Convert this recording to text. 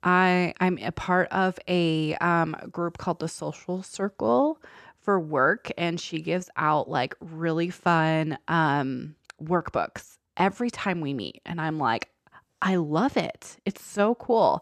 I I'm a part of a um, group called the Social Circle for work, and she gives out like really fun um, workbooks every time we meet. And I'm like, I love it. It's so cool.